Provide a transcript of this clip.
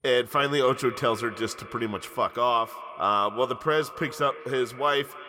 And finally, Ocho tells her just to pretty much fuck off. Uh, while well the Prez picks up his wife,